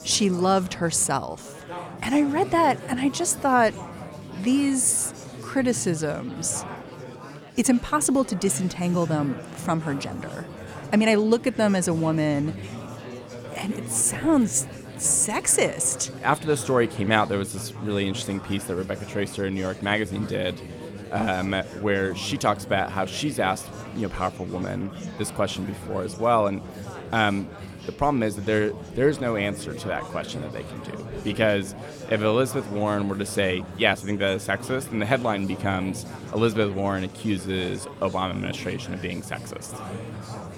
she loved herself. And I read that and I just thought these criticisms, it's impossible to disentangle them from her gender. I mean, I look at them as a woman and it sounds sexist. After the story came out, there was this really interesting piece that Rebecca Tracer in New York Magazine did. Um, where she talks about how she's asked, you know, powerful women this question before as well, and um, the problem is that there, there's no answer to that question that they can do because if Elizabeth Warren were to say yes, I think that is sexist, then the headline becomes Elizabeth Warren accuses Obama administration of being sexist,